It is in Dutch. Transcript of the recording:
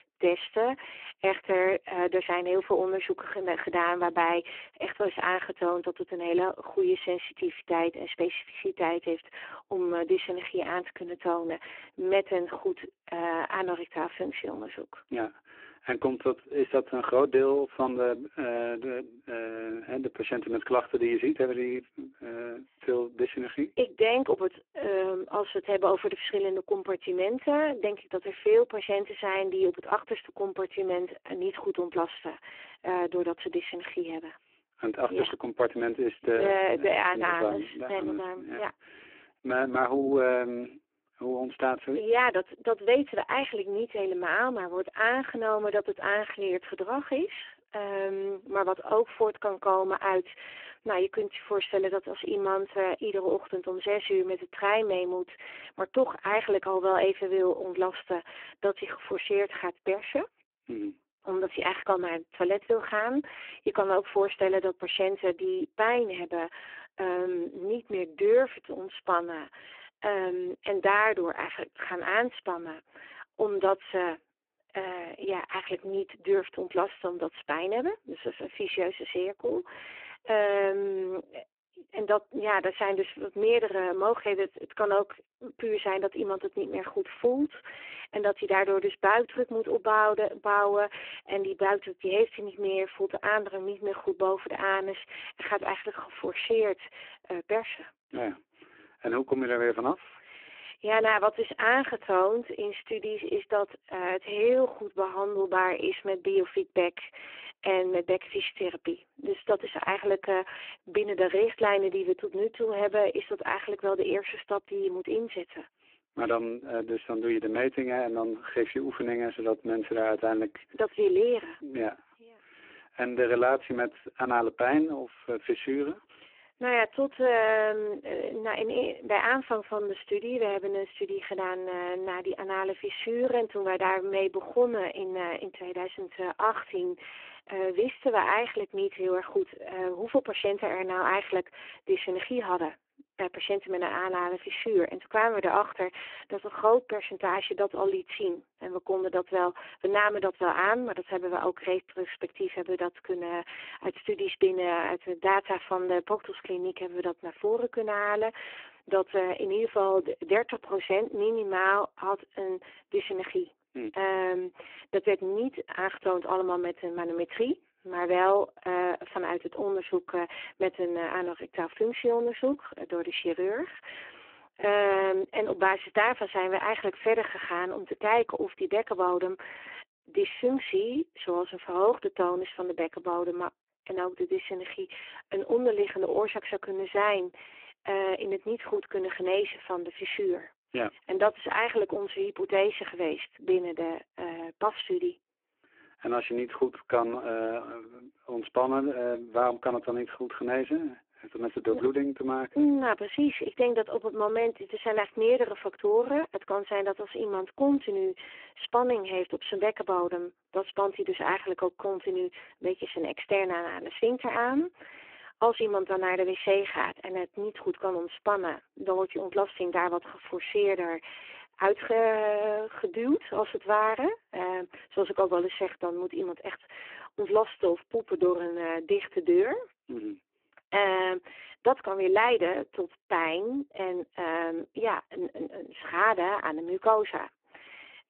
testen. Echter, uh, er zijn heel veel onderzoeken g- gedaan. waarbij echt wel is aangetoond dat het een hele goede sensitiviteit en specificiteit heeft. om uh, dysenergie aan te kunnen tonen met een goed uh, anorectaal functieonderzoek. Ja. En komt dat is dat een groot deel van de, de, de, de patiënten met klachten die je ziet? Hebben die veel dissynergie? Ik denk op het als we het hebben over de verschillende compartimenten, denk ik dat er veel patiënten zijn die op het achterste compartiment niet goed ontlasten doordat ze dissynergie hebben. En het achterste ja. compartiment is de de aanhaling, de, de de de de de ja. ja, maar, maar hoe. Um... Hoe ontstaat zoiets? Ja, dat, dat weten we eigenlijk niet helemaal, maar wordt aangenomen dat het aangeleerd gedrag is. Um, maar wat ook voort kan komen uit. Nou, je kunt je voorstellen dat als iemand uh, iedere ochtend om zes uur met de trein mee moet, maar toch eigenlijk al wel even wil ontlasten, dat hij geforceerd gaat persen. Mm omdat hij eigenlijk al naar het toilet wil gaan. Je kan ook voorstellen dat patiënten die pijn hebben um, niet meer durven te ontspannen. Um, en daardoor eigenlijk gaan aanspannen. Omdat ze uh, ja, eigenlijk niet durven te ontlasten, omdat ze pijn hebben. Dus dat is een vicieuze cirkel. Ehm. Um, en dat ja, dat zijn dus wat meerdere mogelijkheden. Het, het kan ook puur zijn dat iemand het niet meer goed voelt. En dat hij daardoor dus buikdruk moet opbouwen. Bouwen. En die buikdruk die heeft hij niet meer. Voelt de aandrang niet meer goed boven de anus. En gaat eigenlijk geforceerd uh, persen. Ja. En hoe kom je er weer vanaf? Ja, nou, wat is aangetoond in studies is dat uh, het heel goed behandelbaar is met biofeedback en met therapie. Dus dat is eigenlijk uh, binnen de richtlijnen die we tot nu toe hebben, is dat eigenlijk wel de eerste stap die je moet inzetten. Maar dan, uh, dus dan doe je de metingen en dan geef je oefeningen, zodat mensen daar uiteindelijk dat weer leren. Ja. ja. En de relatie met anale pijn of fissuren? Uh, nou ja, tot uh, uh, nou in, in, bij aanvang van de studie. We hebben een studie gedaan uh, naar die anale fissuren. En toen wij daarmee begonnen in, uh, in 2018, uh, wisten we eigenlijk niet heel erg goed uh, hoeveel patiënten er nou eigenlijk dyssynergie hadden bij patiënten met een anale fissuur. En toen kwamen we erachter dat een groot percentage dat al liet zien. En we, konden dat wel, we namen dat wel aan, maar dat hebben we ook retrospectief hebben we dat kunnen... uit studies binnen, uit de data van de Proctos hebben we dat naar voren kunnen halen. Dat uh, in ieder geval 30% minimaal had een dysenergie. Hm. Um, dat werd niet aangetoond allemaal met een manometrie maar wel uh, vanuit het onderzoek uh, met een uh, anorectaal functieonderzoek uh, door de chirurg. Uh, en op basis daarvan zijn we eigenlijk verder gegaan om te kijken of die bekkenbodem, dysfunctie, zoals een verhoogde tonus van de bekkenbodem maar en ook de dyssynergie, een onderliggende oorzaak zou kunnen zijn uh, in het niet goed kunnen genezen van de fissuur. Ja. En dat is eigenlijk onze hypothese geweest binnen de uh, PAF-studie. En als je niet goed kan uh, ontspannen, uh, waarom kan het dan niet goed genezen? Heeft dat met de doorbloeding N- te maken? N- nou precies, ik denk dat op het moment. er zijn eigenlijk meerdere factoren. Het kan zijn dat als iemand continu spanning heeft op zijn bekkenbodem, dan spant hij dus eigenlijk ook continu een beetje zijn externe anale aan de aan. Als iemand dan naar de wc gaat en het niet goed kan ontspannen, dan wordt die ontlasting daar wat geforceerder uitgeduwd als het ware. Uh, zoals ik ook wel eens zeg: dan moet iemand echt ontlasten of poepen door een uh, dichte deur. Mm-hmm. Uh, dat kan weer leiden tot pijn en uh, ja, een, een, een schade aan de mucosa.